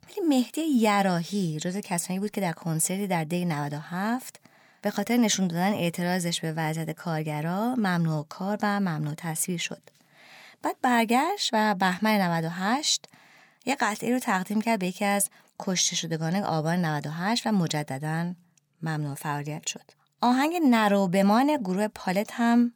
ولی مهدی یراهی روز کسانی بود که در کنسلی در ده 97 به خاطر نشون دادن اعتراضش به وضعیت کارگرا ممنوع و کار و ممنوع و تصویر شد. بعد برگشت و بهمن 98 یه قطعی رو تقدیم کرد به یکی از کشته شدگان آبان 98 و مجددن ممنوع و فعالیت شد. آهنگ نرو بمان گروه پالت هم